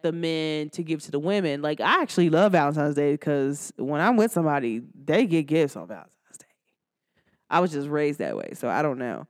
the men to give to the women. Like I actually love Valentine's Day because when I'm with somebody, they get gifts on Valentine's Day. I was just raised that way, so I don't know,